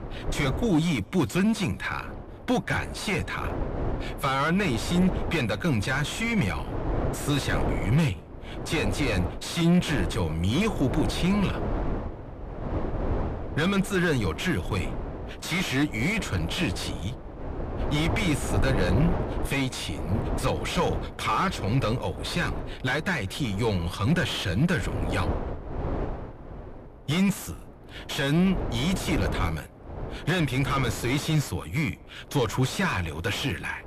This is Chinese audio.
，却故意不尊敬他，不感谢他，反而内心变得更加虚渺，思想愚昧，渐渐心智就迷糊不清了。人们自认有智慧。其实愚蠢至极，以必死的人、飞禽、走兽、爬虫等偶像来代替永恒的神的荣耀。因此，神遗弃了他们，任凭他们随心所欲做出下流的事来